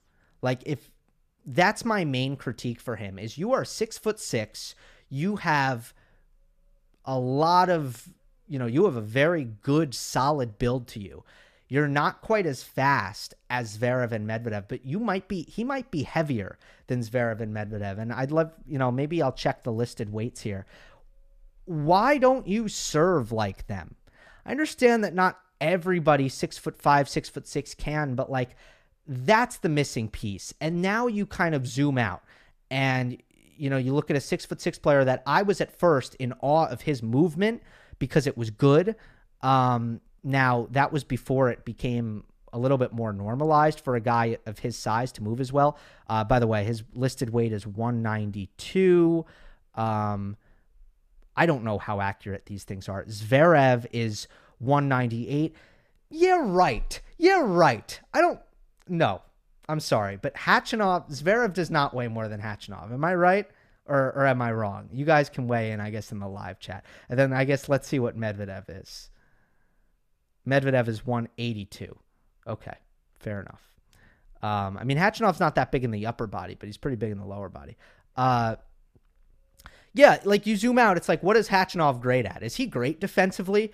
like if That's my main critique for him. Is you are six foot six, you have a lot of, you know, you have a very good, solid build to you. You're not quite as fast as Zverev and Medvedev, but you might be. He might be heavier than Zverev and Medvedev, and I'd love, you know, maybe I'll check the listed weights here. Why don't you serve like them? I understand that not everybody six foot five, six foot six can, but like that's the missing piece and now you kind of zoom out and you know you look at a six foot six player that i was at first in awe of his movement because it was good um now that was before it became a little bit more normalized for a guy of his size to move as well uh by the way his listed weight is 192 um i don't know how accurate these things are zverev is 198 yeah right yeah right i don't no, I'm sorry, but Hachinov Zverev does not weigh more than Hatchinov. Am I right? Or, or am I wrong? You guys can weigh in, I guess, in the live chat. And then I guess let's see what Medvedev is. Medvedev is 182. Okay. Fair enough. Um, I mean Hatchinov's not that big in the upper body, but he's pretty big in the lower body. Uh yeah, like you zoom out, it's like what is Hatchinov great at? Is he great defensively?